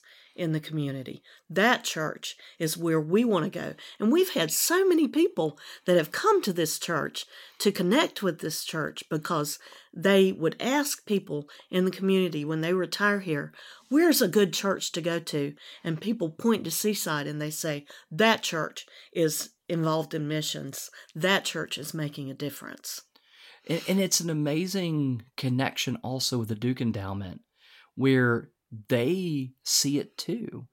In the community. That church is where we want to go. And we've had so many people that have come to this church to connect with this church because they would ask people in the community when they retire here, where's a good church to go to? And people point to Seaside and they say, that church is involved in missions. That church is making a difference. And it's an amazing connection also with the Duke Endowment, where they see it too